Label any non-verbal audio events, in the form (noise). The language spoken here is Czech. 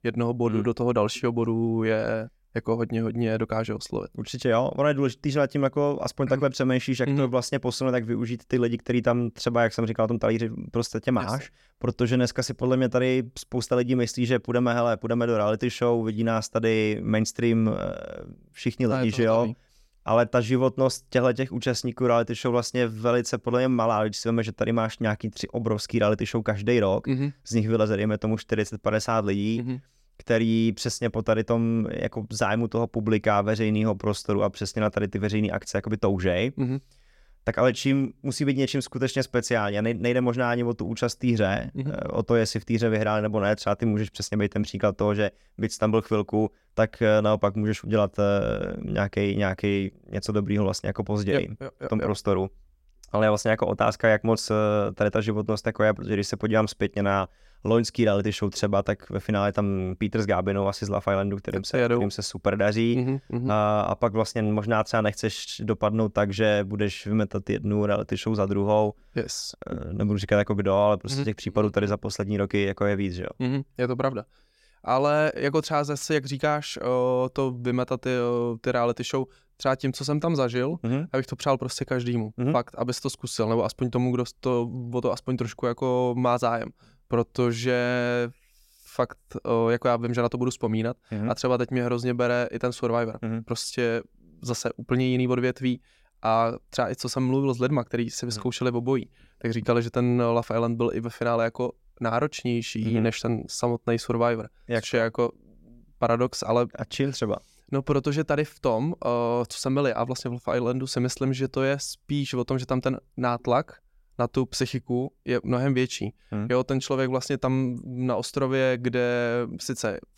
jednoho bodu mm. do toho dalšího bodu je jako hodně, hodně dokáže oslovit. Určitě jo, ono je důležité, že tím jako aspoň (coughs) takhle (takové) přemýšlíš, (že coughs) jak to vlastně posunout, tak využít ty lidi, který tam třeba, jak jsem říkal, v tom talíři prostě tě máš, yes. protože dneska si podle mě tady spousta lidí myslí, že půjdeme, hele, půjdeme do reality show, vidí nás tady mainstream všichni a lidi, že hodně. jo, ale ta životnost těchto těch účastníků reality show vlastně je velice podle mě malá, Víč si víme, že tady máš nějaký tři obrovský reality show každý rok. Mm-hmm. Z nich vyleze, dejme tomu 40-50 lidí, mm-hmm. který přesně po tady tom jako zájmu toho publika, veřejného prostoru a přesně na tady ty veřejné akce jakoby toužejí. Mm-hmm. Tak ale čím, musí být něčím skutečně speciálně, nejde možná ani o tu účast týře, o to, jestli v v týře vyhrál nebo ne, třeba ty můžeš přesně být ten příklad toho, že byť tam byl chvilku, tak naopak můžeš udělat nějaký něco dobrého vlastně jako později v tom prostoru. Ale je vlastně jako otázka, jak moc tady ta životnost taková protože když se podívám zpětně na loňský reality show třeba, tak ve finále je tam Peter s Gabinou asi z Love Islandu, kterým, kterým se super daří mm-hmm. a, a pak vlastně možná třeba nechceš dopadnout tak, že budeš vymetat jednu reality show za druhou, yes. mm-hmm. nebudu říkat jako kdo, ale prostě mm-hmm. těch případů tady za poslední roky jako je víc, že jo. Mm-hmm. Je to pravda. Ale jako třeba zase, jak říkáš, o, to vymetat ty, ty reality show třeba tím, co jsem tam zažil, uh-huh. abych to přál prostě každému uh-huh. fakt, abys to zkusil, nebo aspoň tomu, kdo to, o to aspoň trošku jako má zájem, protože fakt o, jako já vím, že na to budu vzpomínat uh-huh. a třeba teď mě hrozně bere i ten Survivor, uh-huh. prostě zase úplně jiný odvětví a třeba i co jsem mluvil s lidmi, kteří si vyzkoušeli uh-huh. v obojí, tak říkali, že ten Love Island byl i ve finále jako náročnější, mm-hmm. než ten samotný survivor, což je jako paradox, ale... A chill třeba. No, protože tady v tom, co jsme byli a vlastně v Love Islandu, si myslím, že to je spíš o tom, že tam ten nátlak na tu psychiku je mnohem větší, mm-hmm. jo, ten člověk vlastně tam na ostrově, kde sice